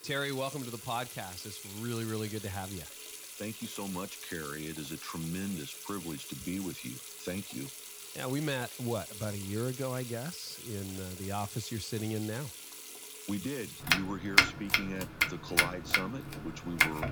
Terry, welcome to the podcast. It's really, really good to have you. Thank you so much, Kerry. It is a tremendous privilege to be with you. Thank you. Yeah, we met, what, about a year ago, I guess, in uh, the office you're sitting in now. We did. You were here speaking at the Collide Summit, which we were